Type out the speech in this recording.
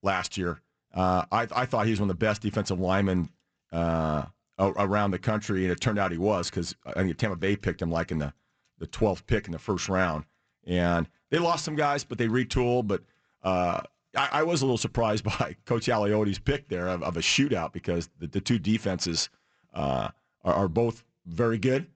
last year. Uh, I I thought he was one of the best defensive linemen uh, around the country, and it turned out he was because I think mean, Tampa Bay picked him like in the the twelfth pick in the first round. And they lost some guys, but they retooled. But uh, I was a little surprised by Coach Aliotti's pick there of, of a shootout because the, the two defenses uh, are, are both very good.